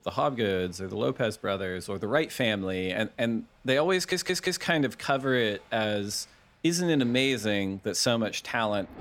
the Hobgoods or the Lopez Brothers or the Wright family. and And they always kind of cover it as, isn't it amazing that so much talent